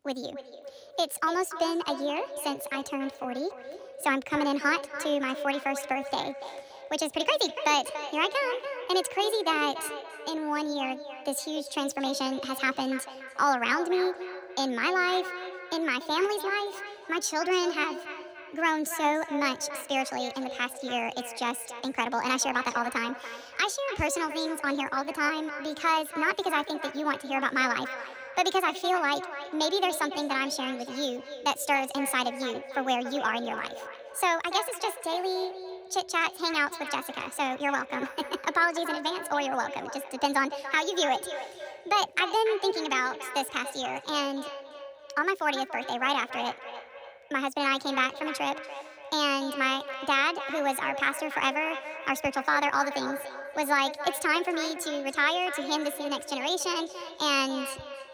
with you. It's almost been a year since I turned 40, so I'm coming in hot to my 41st birthday, which is pretty crazy, but here I come. And it's crazy that in one year, this huge transformation has happened all around me in my life. In my family's life, my children have grown so much spiritually in the past year. It's just incredible. And I share about that all the time. I share personal things on here all the time because not because I think that you want to hear about my life, but because I feel like maybe there's something that I'm sharing with you that stirs inside of you for where you are in your life. So I guess it's just daily. Chit chats, hangouts with Jessica. So you're welcome. Apologies in advance, or you're welcome. It just depends on how you view it. But I've been thinking about this past year. And on my 40th birthday, right after it, my husband and I came back from a trip. And my dad, who was our pastor forever, our spiritual father, all the things was like it's time for me to retire to hand this to the next generation and